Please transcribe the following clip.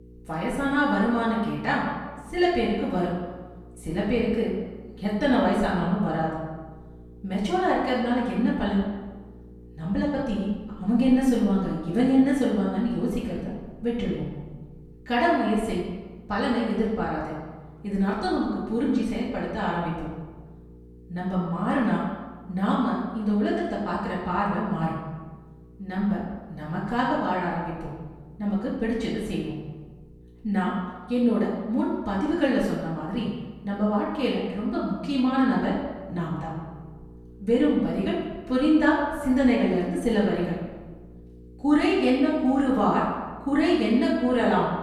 வயசானா வருமானு கேட்டா சில பேருக்கு வரும் சில பேருக்கு எத்தனை வயசானாலும் வராது மெச்சோடா இருக்கிறதுனால என்ன பலன் நம்மளை பற்றி அவங்க என்ன சொல்வாங்க இவங்க என்ன சொல்வாங்கன்னு யோசிக்கிறத விட்டுடுவோம் கடை வயசை பலனை எதிர்பாராத அர்த்தம் நமக்கு புரிஞ்சு செயல்படுத்த ஆரம்பிப்போம் நம்ம மாறினா நாம இந்த உலகத்தை பார்க்குற பார்வை மாறும் நம்ம நமக்காக வாழ ஆரம்பிப்போம் நமக்கு பிடிச்சதை செய்வோம் நான் என்னோட முன் பதிவுகளில் சொன்ன மாதிரி நம்ம வாழ்க்கையில் ரொம்ப முக்கியமான நபர் நாம்தான் வெறும் வரிகள் புரிந்தால் சிந்தனைகளிலிருந்து சில வரிகள் குறை என்ன கூறுவார் குறை என்ன கூறலாம்